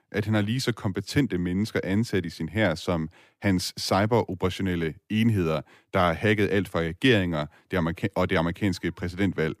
at han har lige så kompetente mennesker ansat i sin her som hans cyberoperationelle enheder, der har hacket alt fra regeringer og det amerikanske præsidentvalg.